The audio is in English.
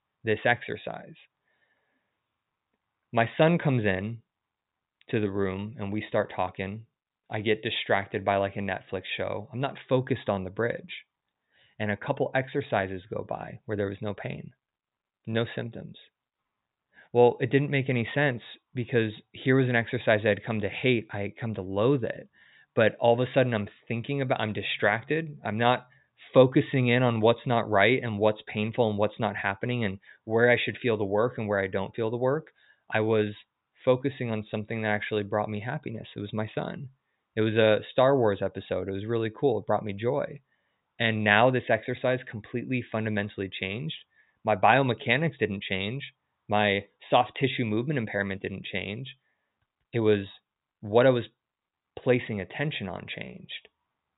this exercise. My son comes in to the room and we start talking i get distracted by like a netflix show i'm not focused on the bridge and a couple exercises go by where there was no pain no symptoms well it didn't make any sense because here was an exercise i had come to hate i had come to loathe it but all of a sudden i'm thinking about i'm distracted i'm not focusing in on what's not right and what's painful and what's not happening and where i should feel the work and where i don't feel the work i was focusing on something that actually brought me happiness it was my son it was a star wars episode it was really cool it brought me joy and now this exercise completely fundamentally changed my biomechanics didn't change my soft tissue movement impairment didn't change it was what i was placing attention on changed